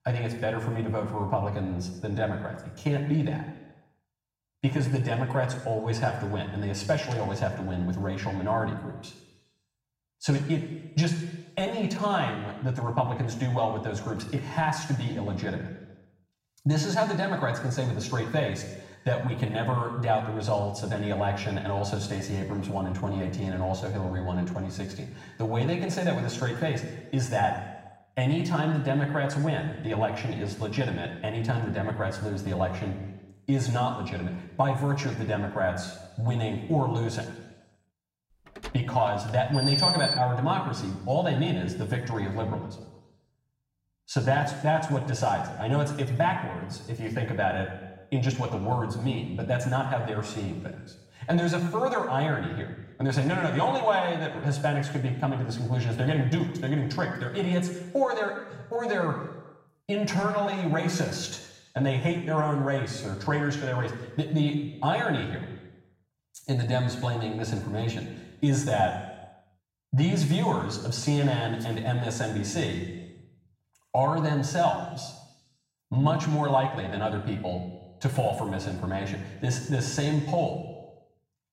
I think it's better for me to vote for Republicans than Democrats. It can't be that. Because the Democrats always have to win, and they especially always have to win with racial minority groups. So it, it just any time that the Republicans do well with those groups, it has to be illegitimate. This is how the Democrats can say with a straight face that we can never doubt the results of any election. And also, Stacey Abrams won in 2018, and also Hillary won in 2016. The way they can say that with a straight face is that any time the Democrats win, the election is legitimate. Any time the Democrats lose the election is not legitimate by virtue of the democrats winning or losing because that when they talk about our democracy all they mean is the victory of liberalism so that's that's what decides it i know it's, it's backwards if you think about it in just what the words mean but that's not how they're seeing things and there's a further irony here when they're saying no no no the only way that hispanics could be coming to this conclusion is they're getting duped they're getting tricked they're idiots or they're, or they're internally racist and they hate their own race or traitors to their race. The, the irony here in the Dems blaming misinformation is that these viewers of CNN and MSNBC are themselves much more likely than other people to fall for misinformation. This, this same poll